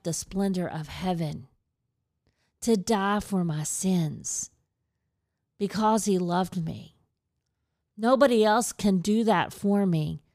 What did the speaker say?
the splendor of heaven to die for my sins. Because he loved me. Nobody else can do that for me.